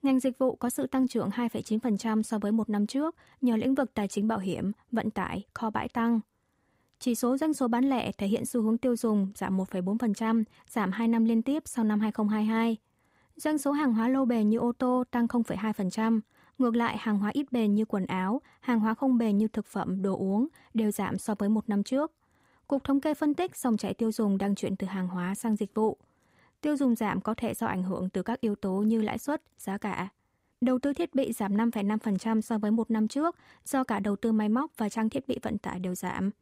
Ngành dịch vụ có sự tăng trưởng 2,9% so với một năm trước nhờ lĩnh vực tài chính bảo hiểm, vận tải, kho bãi tăng. Chỉ số doanh số bán lẻ thể hiện xu hướng tiêu dùng giảm 1,4%, giảm 2 năm liên tiếp sau năm 2022. Doanh số hàng hóa lâu bền như ô tô tăng 0,2%, ngược lại hàng hóa ít bền như quần áo, hàng hóa không bền như thực phẩm, đồ uống đều giảm so với một năm trước. Cục thống kê phân tích dòng chảy tiêu dùng đang chuyển từ hàng hóa sang dịch vụ. Tiêu dùng giảm có thể do ảnh hưởng từ các yếu tố như lãi suất, giá cả. Đầu tư thiết bị giảm 5,5% so với một năm trước do cả đầu tư máy móc và trang thiết bị vận tải đều giảm.